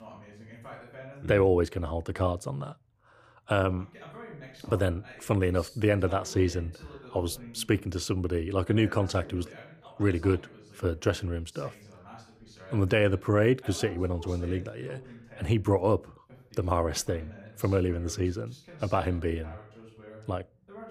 they're always going to hold the cards on that um but then funnily enough the end of that season i was speaking to somebody like a new contact who was really good for dressing room stuff on the day of the parade because city went on to win the league that year and he brought up the mares thing from earlier in the season about him being like